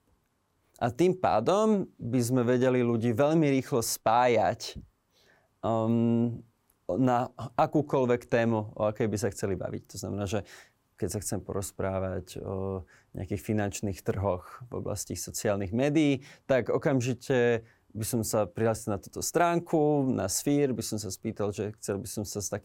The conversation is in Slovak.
A tým pádom by sme vedeli ľudí veľmi rýchlo spájať um, na akúkoľvek tému, o akej by sa chceli baviť. To znamená, že keď sa chcem porozprávať o nejakých finančných trhoch v oblasti sociálnych médií, tak okamžite by som sa prihlásil na túto stránku, na sfír by som sa spýtal, že chcel by som sa s